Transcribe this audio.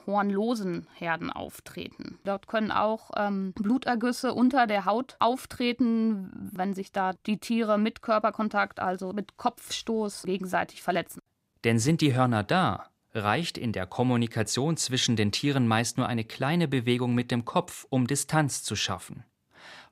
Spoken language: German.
hornlosen Herden auftreten. Dort können auch ähm, Blutergüsse unter der Haut auftreten, wenn sich da die Tiere mit Körperkontakt, also mit Kopfstoß, gegenseitig verletzen. Denn sind die Hörner da, reicht in der Kommunikation zwischen den Tieren meist nur eine kleine Bewegung mit dem Kopf, um Distanz zu schaffen.